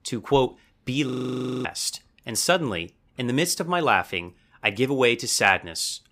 to quote be rest, and suddenly, in the midst of my laughing, I give way to sadness.